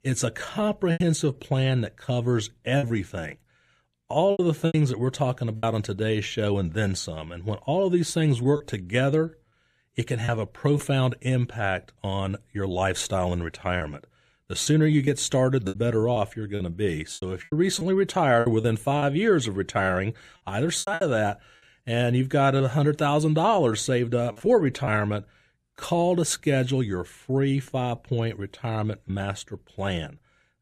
it's a comprehensive plan that covers everything all of the things that we're talking about on today's show and then some and when all of these things work together it can have a profound impact on your lifestyle and retirement the sooner you get started the better off you're going to be so if you're recently retired or within 5 years of retiring either side of that and you've got a hundred thousand dollars saved up for retirement call to schedule your free five point retirement master plan